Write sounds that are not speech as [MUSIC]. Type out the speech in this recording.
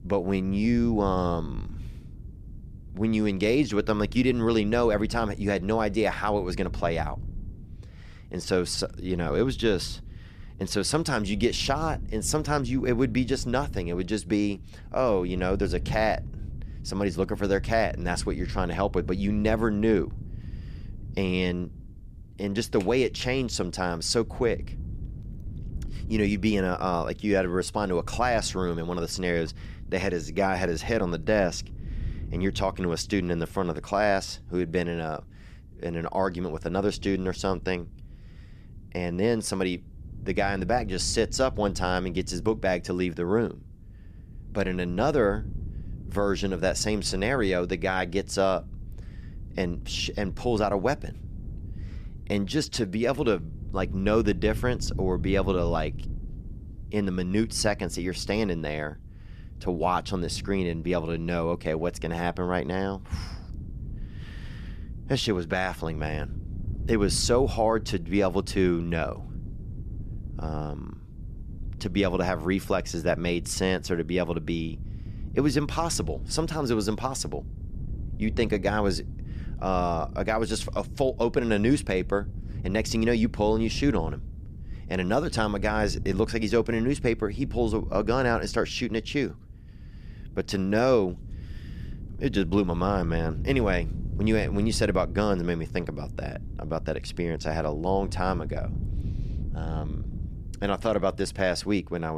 but when you um when you engaged with them like you didn't really know every time you had no idea how it was going to play out and so, so you know it was just and so sometimes you get shot and sometimes you it would be just nothing it would just be oh you know there's a cat somebody's looking for their cat and that's what you're trying to help with but you never knew and and just the way it changed sometimes so quick you know you'd be in a uh, like you had to respond to a classroom in one of the scenarios they had his guy had his head on the desk and you're talking to a student in the front of the class who had been in, a, in an argument with another student or something. And then somebody, the guy in the back, just sits up one time and gets his book bag to leave the room. But in another version of that same scenario, the guy gets up and, sh- and pulls out a weapon. And just to be able to like know the difference or be able to like, in the minute seconds that you're standing there, to watch on the screen and be able to know, okay, what's going to happen right now? [LAUGHS] that shit was baffling, man. It was so hard to be able to know, um, to be able to have reflexes that made sense, or to be able to be—it was impossible. Sometimes it was impossible. You'd think a guy was uh, a guy was just a full opening a newspaper, and next thing you know, you pull and you shoot on him. And another time, a guy's—it looks like he's opening a newspaper—he pulls a, a gun out and starts shooting at you. But to know, it just blew my mind, man. Anyway, when you when you said about guns, it made me think about that about that experience I had a long time ago, um, and I thought about this past week when I